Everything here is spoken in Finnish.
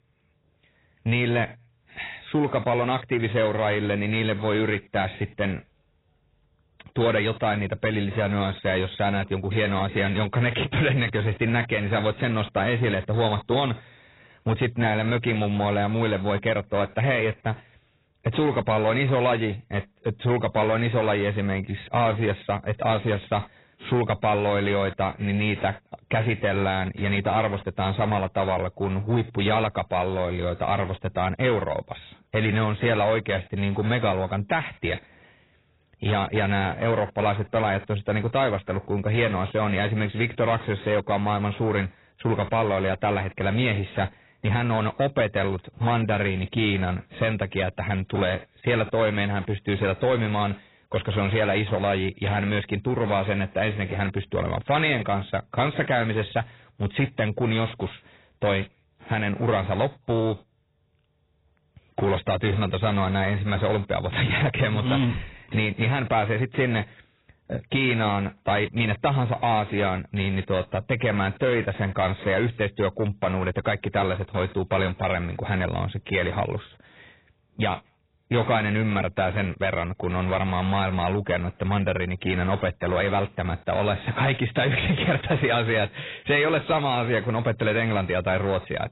niille sulkapallon aktiiviseuraajille, niin niille voi yrittää sitten tuoda jotain niitä pelillisiä nyansseja, jos sä näet jonkun hieno asian, jonka nekin todennäköisesti näkee, niin sä voit sen nostaa esille, että huomattu on. Mutta sitten näille mökimummoille ja muille voi kertoa, että hei, että, että, sulkapallo on iso laji, että, että sulkapallo on iso laji esimerkiksi Aasiassa, että Aasiassa sulkapalloilijoita, niin niitä käsitellään ja niitä arvostetaan samalla tavalla kuin huippujalkapalloilijoita arvostetaan Euroopassa. Eli ne on siellä oikeasti niin kuin megaluokan tähtiä, ja, ja nämä eurooppalaiset pelaajat on sitä niin kuin taivastellut, kuinka hienoa se on. Ja esimerkiksi Victor Axel, joka on maailman suurin sulkapalloilija tällä hetkellä miehissä, niin hän on opetellut mandariini Kiinan sen takia, että hän tulee siellä toimeen, hän pystyy siellä toimimaan, koska se on siellä iso laji. Ja hän myöskin turvaa sen, että ensinnäkin hän pystyy olemaan fanien kanssa käymisessä, mutta sitten kun joskus toi hänen uransa loppuu, kuulostaa tyhmältä sanoa näin ensimmäisen olympian jälkeen, mutta... Mm. Niin, niin hän pääsee sitten sinne Kiinaan tai minne tahansa Aasiaan niin, niin tuota, tekemään töitä sen kanssa ja yhteistyökumppanuudet ja kaikki tällaiset hoituu paljon paremmin, kuin hänellä on se kielihallussa Ja jokainen ymmärtää sen verran, kun on varmaan maailmaa lukenut, että Kiinan opettelu ei välttämättä ole se kaikista yksinkertaisia asiat. Se ei ole sama asia, kun opettelet englantia tai ruotsia.